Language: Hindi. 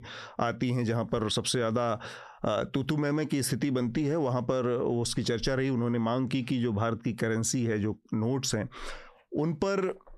आती हैं जहाँ पर सबसे ज़्यादा तुतुमे की स्थिति बनती है वहाँ पर उसकी चर्चा रही उन्होंने मांग की कि जो भारत की करेंसी है जो नोट्स हैं उन पर